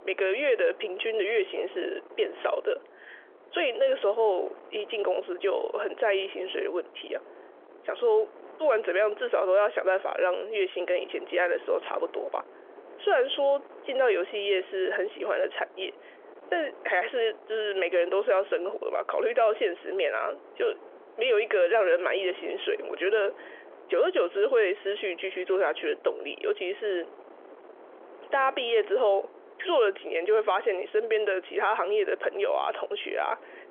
每个月的平均的月薪是变少的，所以那个时候一进公司就很在意薪水的问题啊，想说。不管怎么样，至少都要想办法让月薪跟以前接案的时候差不多吧。虽然说进到游戏业是很喜欢的产业，但还是就是每个人都是要生活的吧。考虑到现实面啊，就没有一个让人满意的薪水。我觉得久而久之会失去继续做下去的动力，尤其是大家毕业之后做了几年，就会发现你身边的其他行业的朋友啊、同学啊，